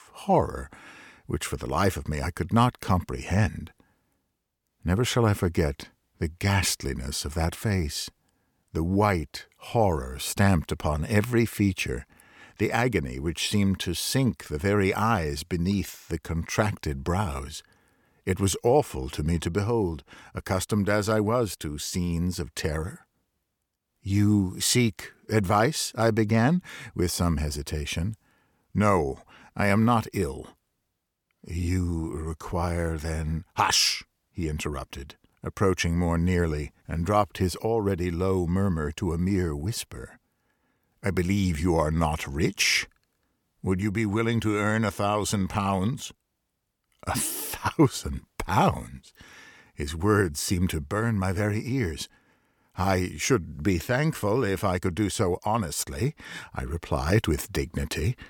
horror, which for the life of me I could not comprehend. Never shall I forget the ghastliness of that face, the white horror stamped upon every feature, the agony which seemed to sink the very eyes beneath the contracted brows. It was awful to me to behold, accustomed as I was to scenes of terror. You seek advice, I began with some hesitation. No, I am not ill. You require then, hush, he interrupted, approaching more nearly and dropped his already low murmur to a mere whisper. I believe you are not rich. Would you be willing to earn a thousand pounds? a thousand pounds his words seemed to burn my very ears i should be thankful if i could do so honestly i replied with dignity